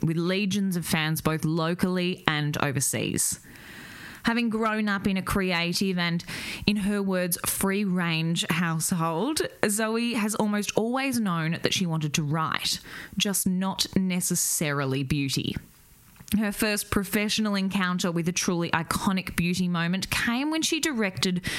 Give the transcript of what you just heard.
with legions of fans both locally and overseas. Having grown up in a creative and, in her words, free range household, Zoe has almost always known that she wanted to write, just not necessarily beauty. Her first professional encounter with a truly iconic beauty moment came when she directed